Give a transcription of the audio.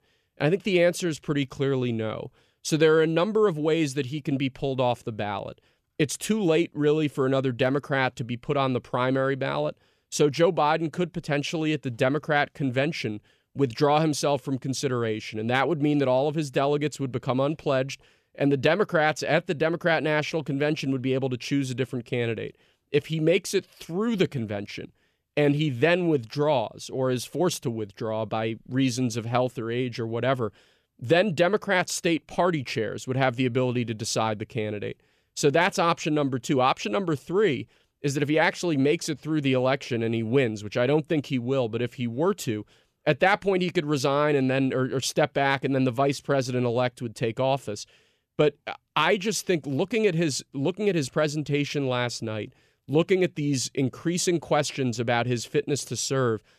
I think the answer is pretty clearly no. So there are a number of ways that he can be pulled off the ballot. It's too late, really, for another Democrat to be put on the primary ballot. So Joe Biden could potentially, at the Democrat convention, Withdraw himself from consideration. And that would mean that all of his delegates would become unpledged, and the Democrats at the Democrat National Convention would be able to choose a different candidate. If he makes it through the convention and he then withdraws or is forced to withdraw by reasons of health or age or whatever, then Democrats' state party chairs would have the ability to decide the candidate. So that's option number two. Option number three is that if he actually makes it through the election and he wins, which I don't think he will, but if he were to, at that point he could resign and then or, or step back and then the vice president elect would take office. But I just think looking at his looking at his presentation last night, looking at these increasing questions about his fitness to serve,